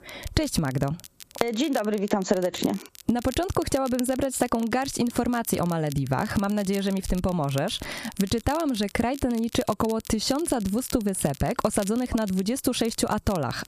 Cześć Magdo. Dzień dobry, witam serdecznie. Na początku chciałabym zebrać taką garść informacji o Malediwach. Mam nadzieję, że mi w tym pomożesz. Wyczytałam, że kraj ten liczy około 1200 wysepek osadzonych na 26 atolach,